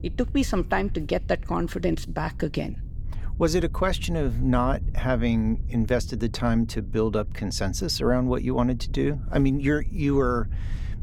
It took me some time to get that confidence back again. Was it a question of not having invested the time to build up consensus around what you wanted to do? I mean, you're you were